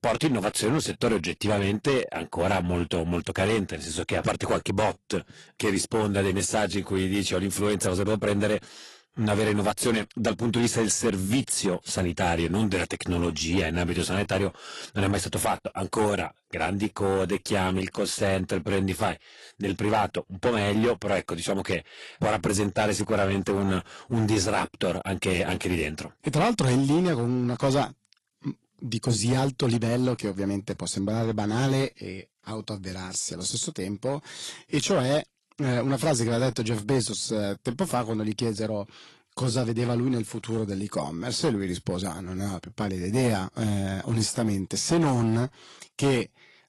porti innovazione in un settore oggi oggettivamente Ancora molto, molto carente, nel senso che, a parte qualche bot che risponda a dei messaggi in cui dici: Ho oh, l'influenza, cosa devo prendere? Una vera innovazione dal punto di vista del servizio sanitario, non della tecnologia in ambito sanitario, non è mai stato fatto. Ancora grandi code, chiami il call center, prendi, fai nel privato un po' meglio, però ecco, diciamo che può rappresentare sicuramente un, un disruptor anche, anche lì dentro. E tra l'altro è in linea con una cosa. Di così alto livello che ovviamente può sembrare banale e autoavverarsi allo stesso tempo, e cioè eh, una frase che aveva detto Jeff Bezos eh, tempo fa, quando gli chiesero cosa vedeva lui nel futuro dell'e-commerce, e lui rispose: ah, Non ne più pallida idea, eh, onestamente, se non che